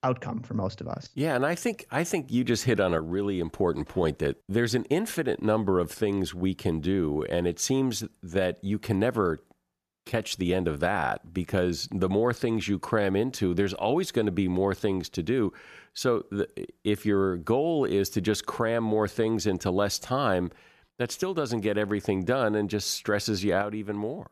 outcome for most of us. Yeah, and I think I think you just hit on a really important point that there's an infinite number of things we can do, and it seems that you can never catch the end of that because the more things you cram into there's always going to be more things to do so the, if your goal is to just cram more things into less time that still doesn't get everything done and just stresses you out even more